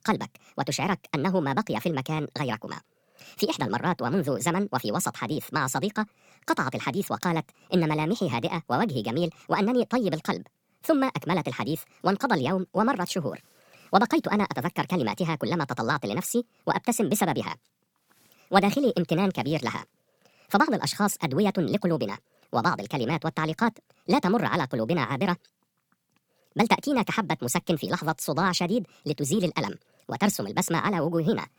قلبك وتشعرك انه ما بقي في المكان غيركما في احدى المرات ومنذ زمن وفي وسط حديث مع صديقه قطعت الحديث وقالت ان ملامحي هادئه ووجهي جميل وانني طيب القلب ثم اكملت الحديث وانقضى اليوم ومرت شهور وبقيت انا اتذكر كلماتها كلما تطلعت لنفسي وابتسم بسببها وداخلي امتنان كبير لها فبعض الاشخاص ادويه لقلوبنا وبعض الكلمات والتعليقات لا تمر على قلوبنا عابره بل تاتينا كحبه مسكن في لحظه صداع شديد لتزيل الالم وترسم البسمه على وجوهنا